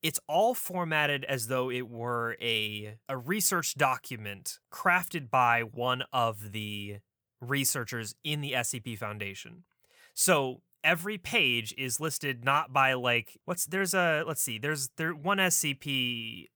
It's all formatted as though it were a a research document crafted by one of the researchers in the SCP Foundation. So, every page is listed not by like what's there's a let's see, there's there one SCP